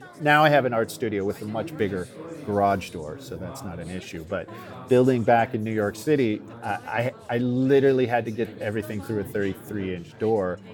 Now I have an art studio with a much bigger garage door, so that's not an issue. But building back in New York City, I I, I literally had to get everything through a thirty-three inch door,